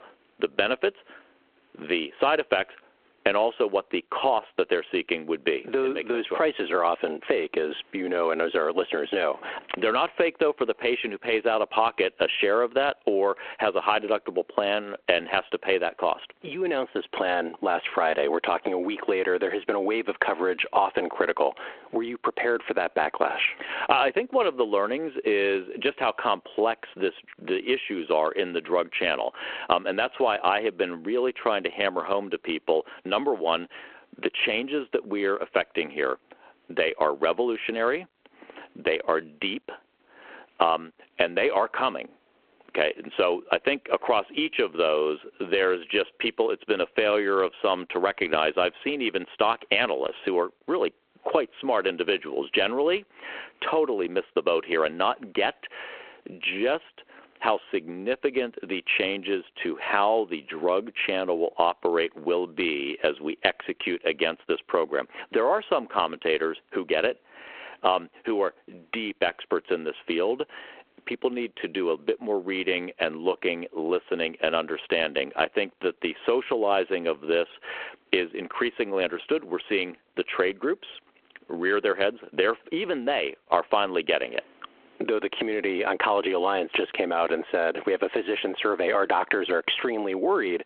the benefits, the side effects and also what the cost that they're seeking would be the, in those that prices are often fake as you know and as our listeners know they're not fake though for the patient who pays out of pocket a share of that or has a high deductible plan and has to pay that cost you announced this plan last friday we're talking a week later there has been a wave of coverage often critical were you prepared for that backlash? I think one of the learnings is just how complex this the issues are in the drug channel, um, and that's why I have been really trying to hammer home to people: number one, the changes that we are affecting here they are revolutionary, they are deep, um, and they are coming. Okay, and so I think across each of those, there is just people. It's been a failure of some to recognize. I've seen even stock analysts who are really Quite smart individuals generally totally miss the boat here and not get just how significant the changes to how the drug channel will operate will be as we execute against this program. There are some commentators who get it, um, who are deep experts in this field. People need to do a bit more reading and looking, listening, and understanding. I think that the socializing of this is increasingly understood. We're seeing the trade groups rear their heads they're, even they are finally getting it though the community oncology alliance just came out and said we have a physician survey our doctors are extremely worried